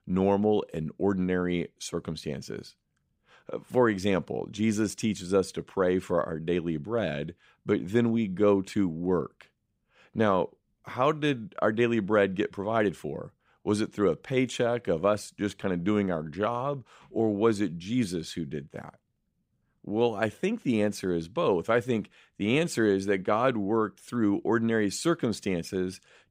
normal and ordinary circumstances. For example, Jesus teaches us to pray for our daily bread, but then we go to work. Now, how did our daily bread get provided for was it through a paycheck of us just kind of doing our job or was it jesus who did that well i think the answer is both i think the answer is that god worked through ordinary circumstances